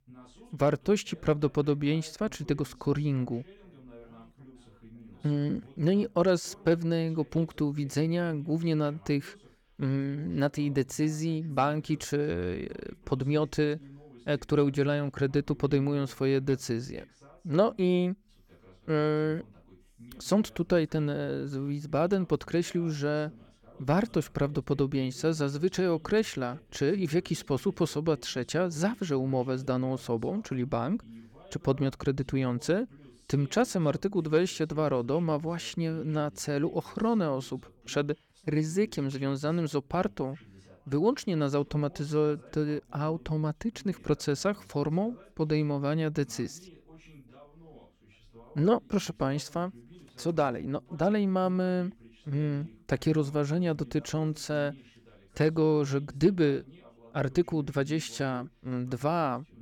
wartości prawdopodobieństwa, czy tego scoringu. No i oraz z pewnego punktu widzenia, głównie na, tych, na tej decyzji, banki czy podmioty, które udzielają kredytu, podejmują swoje decyzje. No i. Sąd tutaj ten z Wiesbaden podkreślił, że wartość prawdopodobieństwa zazwyczaj określa, czy i w jaki sposób osoba trzecia zawrze umowę z daną osobą, czyli bank czy podmiot kredytujący. Tymczasem artykuł 22 RODO ma właśnie na celu ochronę osób przed ryzykiem związanym z opartą wyłącznie na zautomatyz... automatycznych procesach, formą podejmowania decyzji. No proszę państwa, co dalej? No dalej mamy takie rozważenia dotyczące tego, że gdyby artykuł